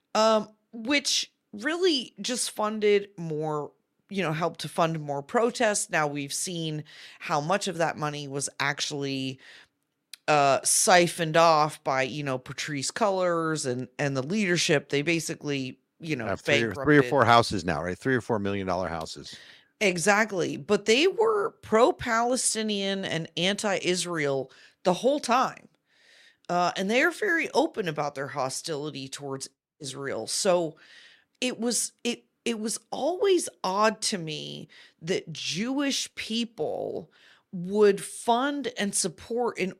Um, which really just funded more, you know, helped to fund more protests. Now we've seen how much of that money was actually uh siphoned off by, you know, Patrice Colors and and the leadership. They basically, you know, three, three or four houses now, right? Three or four million dollar houses. Exactly. But they were pro-Palestinian and anti-Israel the whole time. Uh, and they're very open about their hostility towards Israel. So, it was it. It was always odd to me that Jewish people would fund and support an